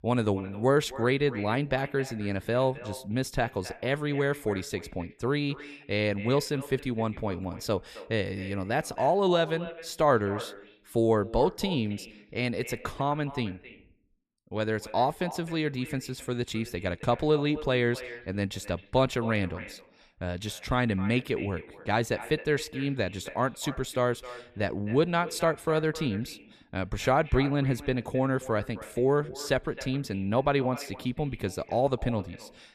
one of the worst graded linebackers in the NFL just missed tackles everywhere 46.3 and Wilson 51.1 so uh, you know that's all 11 starters for both teams and it's a common theme whether it's offensively or defensively for the Chiefs they got a couple elite players and then just a bunch of randoms uh, just trying to make it work. Guys that fit their scheme, that just aren't superstars, that would not start for other teams. Uh, Brashad Breland has been a corner for, I think, four separate teams, and nobody wants to keep him because of all the penalties.